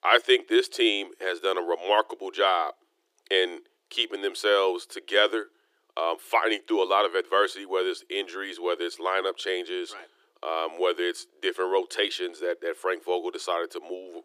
I think this team has done a remarkable job in. Keeping themselves together, um, fighting through a lot of adversity, whether it's injuries, whether it's lineup changes, right. um, whether it's different rotations that, that Frank Vogel decided to move